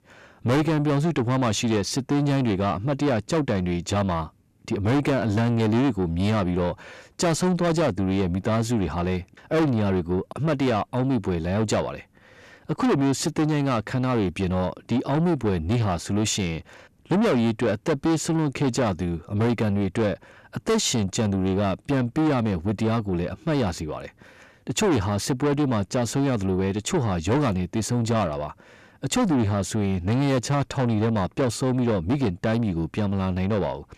။ American ပ am ြောင်စုတွားမှာရှိတဲ့စစ်သည်တိုင်းတွေကအမတရကြောက်တိုင်တွေကြားမှာဒီ American အလံငယ်လေးတွေကိုမြင်ရပြီးတော့ကြာဆုံးသွားကြသူတွေရဲ့မိသားစုတွေဟာလေအဲ့ဒီနေရာတွေကိုအမတရအောင်းမိပွဲလာရောက်ကြပါလေအခုလိုမျိုးစစ်သည်တိုင်းကခန်းသားတွေပြင်တော့ဒီအောင်းမိပွဲနေ့ဟာဆိုလို့ရှိရင်လူမြောက်ကြီးတွတ်အသက်ပေးဆွလွတ်ခဲ့ကြသူ American တွေအတွက်အသက်ရှင်ကြံသူတွေကပြန်ပြေးရမဲ့ဝတ္တရားကိုလေအမှတ်ရစီပါပါလေတချို့တွေဟာစစ်ပွဲတွေမှာကြာဆုံးရတယ်လို့ပဲတချို့ဟာယောဂာနဲ့တည်ဆောင်းကြရတာပါအ초တူတွေဟာဆိုရင်နိုင်ငံရဲ့ချားထောင်နေတဲ့မှာပျောက်ဆုံးပြီးတော့မိခင်တိုင်းပြည်ကိုပြန်မလာနိုင်တော့ပါဘူ